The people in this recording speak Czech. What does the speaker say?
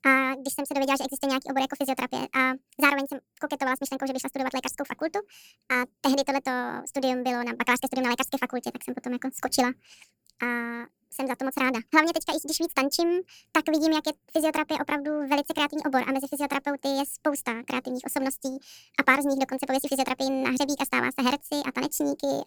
A když jsem se dověděla, že existuje nějaký obor jako fyzioterapie, a zároveň jsem koketovala s myšlenkou, že bych šla studovat lékařskou fakultu. A tehdy tohleto studium bylo na bakalářské studium na lékařské fakultě, tak jsem potom jako skočila a jsem za to moc ráda. Hlavně teďka, když víc tančím, tak vidím, jak je fyzioterapie opravdu velice kreativní obor a mezi fyzioterapeuty je spousta kreativních osobností a pár z nich dokonce pověsí fyzioterapii na hřebík a stává se herci a tanečníky